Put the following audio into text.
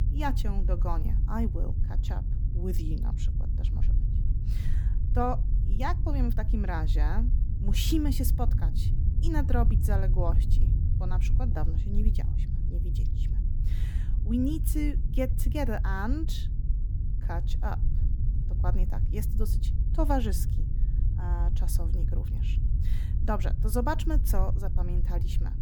Ja cię dogonię. I will catch up with you. Na przykład też może być. To jak powiem w takim razie, musimy się spotkać i nadrobić zaległości, bo na przykład dawno się nie widziałyśmy. Nie widzieliśmy. We need to get together and catch up. Dokładnie tak. Jest to dosyć towarzyski czasownik również. Dobrze, to zobaczmy, co zapamiętaliśmy.